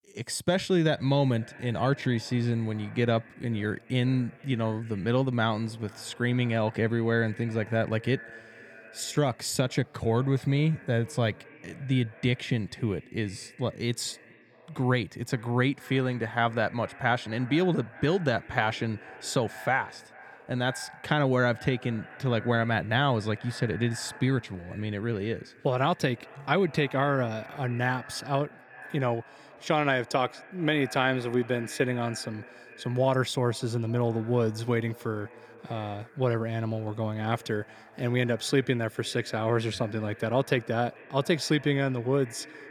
especially that moment in archery season when you get up and you're in you know the middle of the mountains with screaming elk everywhere and things like that like it struck such a chord with me that it's like the addiction to it is it's great it's a great feeling to have that much passion and be able to build that passion so fast and that's kind of where I've taken to like where I'm at now, is like you said, it, it is spiritual, i mean it really is well, and i'll take I would take our uh, our naps out, you know Sean and I have talked many times that we've been sitting on some some water sources in the middle of the woods, waiting for uh whatever animal we're going after, and we end up sleeping there for six hours or something like that. I'll take that I'll take sleeping in the woods